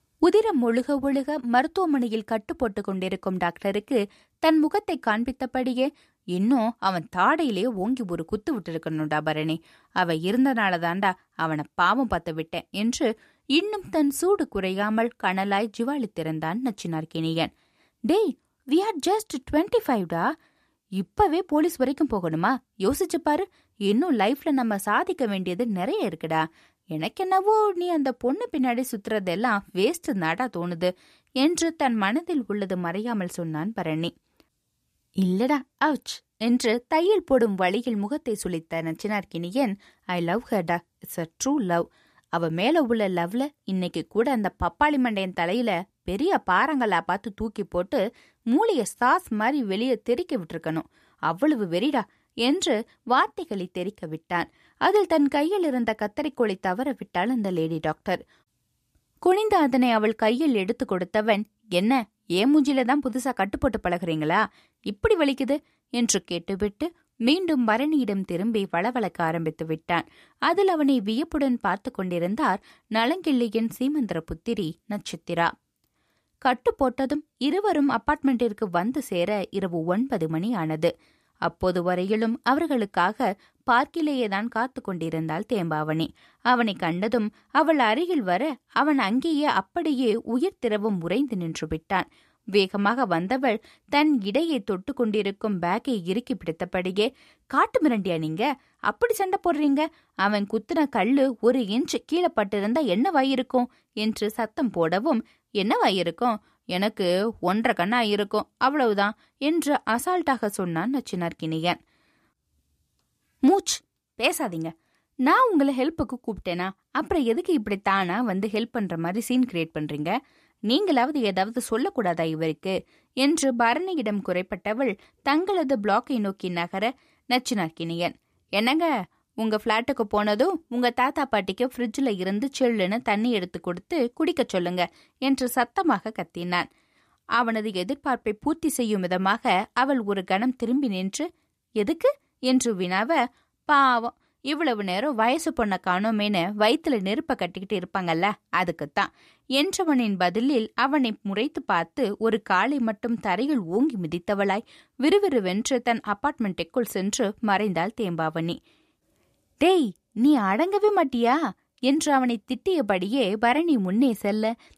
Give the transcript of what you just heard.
உதிரம் ஒழுக ஒழுக மருத்துவமனையில் கட்டுப்போட்டுக் கொண்டிருக்கும் டாக்டருக்கு தன் முகத்தை காண்பித்தபடியே இன்னும் அவன் தாடையிலே ஓங்கி ஒரு குத்து விட்டு இருக்கணும்டா பரணி அவ இருந்தனாலதாண்டா அவன பாவம் பார்த்து விட்டேன் என்று இன்னும் தன் சூடு குறையாமல் கணலாய் ஜிவாலி திறந்தான் நச்சினார் கிணியன் டேய் ஆர் ஜஸ்ட் ஃபைவ் டா இப்பவே போலீஸ் வரைக்கும் போகணுமா யோசிச்சு பாரு இன்னும் லைஃப்ல நம்ம சாதிக்க வேண்டியது நிறைய இருக்குடா எனக்கென்னவோ நீ அந்த பொண்ணு பின்னாடி சுத்துறதெல்லாம் வேஸ்ட் நாடா தோணுது என்று தன் மனதில் உள்ளது மறையாமல் சொன்னான் பரணி இல்லடா அவுச் என்று தையில் போடும் வழியில் முகத்தை சுளித்த தச்சினார் கினியன் I love Harda it's love அவ மேல உள்ள லவ்ல இன்னைக்கு கூட அந்த பப்பாளி மண்டையன் தலையில பெரிய பாறங்களா பார்த்து தூக்கி போட்டு மூளைய சாஸ் மாதிரி வெளியே தெரிக்க விட்டுருக்கணும் அவ்வளவு வெறிடா என்று வார்த்தைகளை தெறிக்க விட்டான் அதில் தன் கையில் இருந்த கத்தரிக்கோளை தவற விட்டாள் அந்த லேடி டாக்டர் குனிந்த அதனை அவள் கையில் எடுத்து கொடுத்தவன் என்ன ஏன் மூஞ்சில கட்டுப்போட்டு பழகிறீங்களா இப்படி வலிக்குது என்று கேட்டுவிட்டு மீண்டும் மரணியிடம் திரும்பி வளவளக்க ஆரம்பித்து விட்டான் அதில் அவனை வியப்புடன் பார்த்து கொண்டிருந்தார் நலங்கிள்ளியின் சீமந்திர புத்திரி நட்சத்திரா கட்டு போட்டதும் இருவரும் அப்பார்ட்மெண்டிற்கு வந்து சேர இரவு ஒன்பது மணி ஆனது அப்போது வரையிலும் அவர்களுக்காக பார்க்கிலேயேதான் காத்து கொண்டிருந்தாள் தேம்பாவணி அவனை கண்டதும் அவள் அருகில் வர அவன் அங்கேயே அப்படியே உயிர் திரவும் உறைந்து நின்று விட்டான் வேகமாக வந்தவள் தன் இடையைத் தொட்டு கொண்டிருக்கும் பேக்கை இறுக்கி பிடித்தபடியே காட்டு நீங்க அப்படி சண்டை போடுறீங்க அவன் குத்தின கல்லு ஒரு இன்ச்சு கீழப்பட்டிருந்தா என்ன வாயிருக்கும் என்று சத்தம் போடவும் என்னவா இருக்கும் எனக்கு ஒன்ற இருக்கும் அவ்வளவுதான் என்று அசால்ட்டாக சொன்னான் பேசாதீங்க நான் உங்களை ஹெல்ப்புக்கு கூப்பிட்டேனா அப்புறம் எதுக்கு இப்படி தானா வந்து ஹெல்ப் பண்ற மாதிரி சீன் கிரியேட் பண்றீங்க நீங்களாவது ஏதாவது சொல்லக்கூடாதா இவருக்கு என்று பரணியிடம் குறைப்பட்டவள் தங்களது பிளாக்கை நோக்கி நகர நச்சினார்கிணியன் என்னங்க உங்க பிளாட்டுக்கு போனதும் உங்க தாத்தா பாட்டிக்கு பிரிட்ஜ்ல இருந்து செல்லுன்னு தண்ணி எடுத்து கொடுத்து குடிக்க சொல்லுங்க என்று சத்தமாக கத்தினான் அவனது எதிர்பார்ப்பை பூர்த்தி செய்யும் விதமாக அவள் ஒரு கணம் திரும்பி நின்று எதுக்கு என்று வினாவ பாவம் இவ்வளவு நேரம் வயசு பொண்ண காணோமேனு வயிற்றுல நெருப்ப கட்டிக்கிட்டு இருப்பாங்கல்ல அதுக்குத்தான் என்றவனின் பதிலில் அவனை முறைத்துப் பார்த்து ஒரு காலை மட்டும் தரையில் ஓங்கி மிதித்தவளாய் விறுவிறுவென்று தன் அபார்ட்மெண்ட்டுக்குள் சென்று மறைந்தாள் தேம்பாவணி டேய் நீ அடங்கவே மாட்டியா என்று அவனை திட்டியபடியே பரணி முன்னே செல்ல